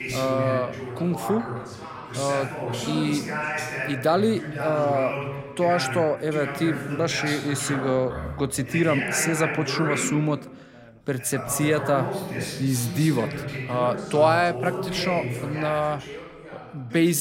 а, кунг-фу, а, и, и дали а, тоа што, еве, ти баш и, и, си го, го цитирам, се започнува сумот, перцепцијата и издивот. А, тоа е практично на